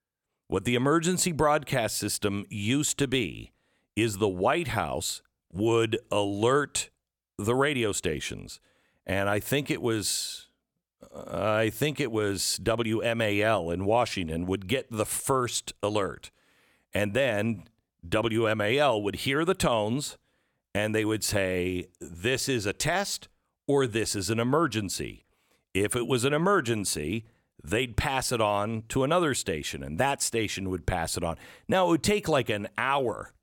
What the emergency broadcast system used to be is the White House would alert the radio stations. And I think it was. I think it was WMAL in Washington, would get the first alert. And then WMAL would hear the tones and they would say, This is a test or this is an emergency. If it was an emergency, they'd pass it on to another station and that station would pass it on. Now, it would take like an hour